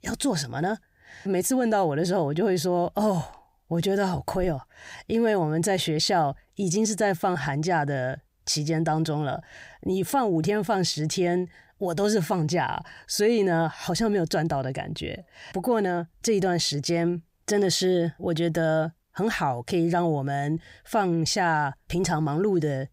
要做什么呢？每次问到我的时候，我就会说：“哦。”我觉得好亏哦，因为我们在学校已经是在放寒假的期间当中了。你放五天，放十天，我都是放假，所以呢，好像没有赚到的感觉。不过呢，这一段时间真的是我觉得很好，可以让我们放下平常忙碌的